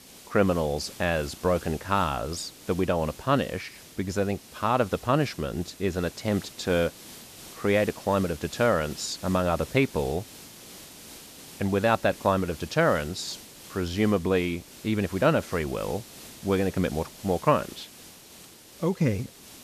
criminals as broken cars that we don't want to punish, because I think part of the punishment is an attempt to create a climate of deterrence among other people. And without that climate of deterrence, presumably, even if we don't have free will, we're going to commit more, more crimes. Okay.